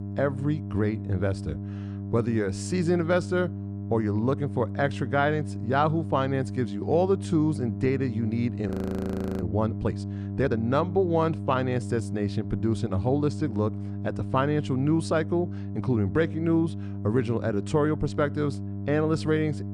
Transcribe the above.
every great investor. Whether you're a seasoned investor or you're looking for extra guidance, Yahoo Finance gives you all the tools and data you need in one place. They're the number one finance destination producing a holistic look at the financial news cycle, including breaking news, original editorial perspectives, analyst ratings,